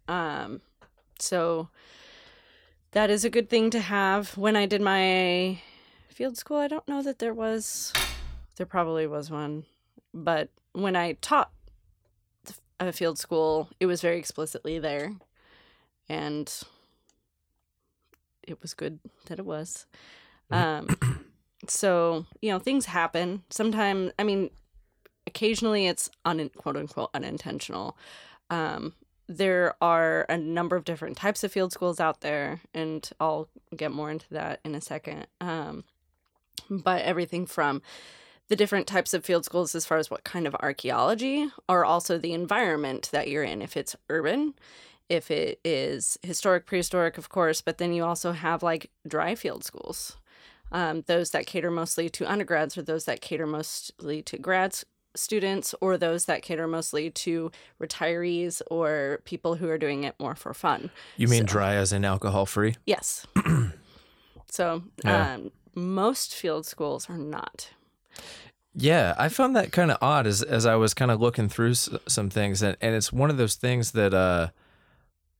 Um, so. That is a good thing to have. When I did my field school, I don't know that there was, there probably was one, but when I taught at a field school, it was very explicitly there. And it was good that it was. Um, so, you know, things happen sometimes. I mean, occasionally it's un- quote unquote unintentional. Um, there are a number of different types of field schools out there and i'll get more into that in a second um, but everything from the different types of field schools as far as what kind of archaeology or also the environment that you're in if it's urban if it is historic prehistoric of course but then you also have like dry field schools um, those that cater mostly to undergrads or those that cater mostly to grads students or those that cater mostly to retirees or people who are doing it more for fun you so, mean dry as in alcohol free yes so yeah. um, most field schools are not yeah i found that kind of odd as, as i was kind of looking through some things and, and it's one of those things that uh